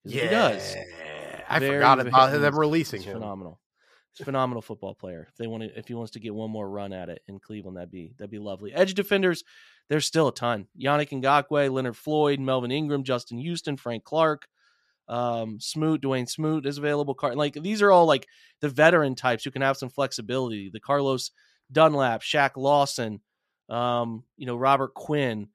Yeah. He does. I very forgot very about them releasing he's him. Phenomenal phenomenal football player. If they want to if he wants to get one more run at it in Cleveland that'd be that'd be lovely. Edge defenders, there's still a ton. Yannick Ngakwe, Leonard Floyd, Melvin Ingram, Justin Houston, Frank Clark. Um, Smoot, Dwayne Smoot is available. Like these are all like the veteran types who can have some flexibility. The Carlos Dunlap, Shaq Lawson, um, you know, Robert Quinn.